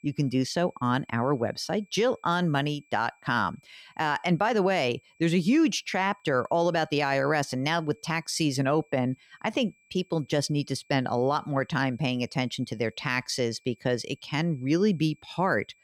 you can do so on our website, jillonmoney.com. Uh, and by the way, there's a huge chapter all about the IRS. And now with tax season open, I think people just need to spend a lot more time paying attention to their taxes because it can really be part.